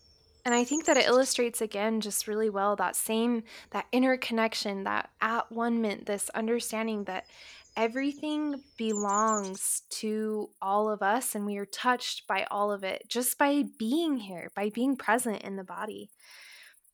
And I think that it illustrates again just really well that same that inner connection that at one minute this understanding that everything belongs to all of us and we are touched by all of it just by being here by being present in the body.